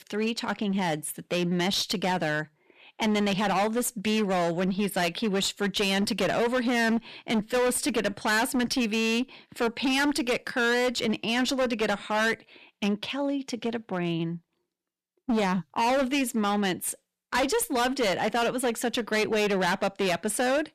three talking heads that they meshed together and then they had all this b-roll when he's like he wished for jan to get over him and phyllis to get a plasma tv for pam to get courage and angela to get a heart and kelly to get a brain yeah all of these moments i just loved it i thought it was like such a great way to wrap up the episode